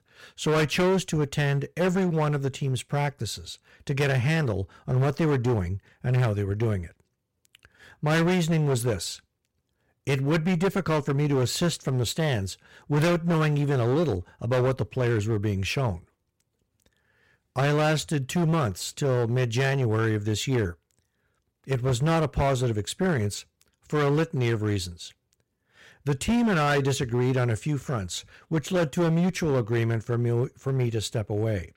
so I chose to attend every one of the team's practices to get a handle on what they were doing and how they were doing it. My reasoning was this. It would be difficult for me to assist from the stands without knowing even a little about what the players were being shown. I lasted two months till mid January of this year. It was not a positive experience for a litany of reasons. The team and I disagreed on a few fronts, which led to a mutual agreement for me to step away.